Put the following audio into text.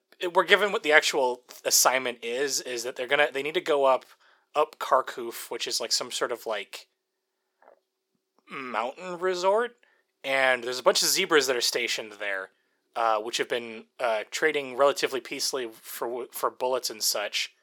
uh we're given what the actual th- assignment is is that they're gonna they need to go up up karkoof which is like some sort of like mountain resort and there's a bunch of zebras that are stationed there uh which have been uh trading relatively peacefully for for bullets and such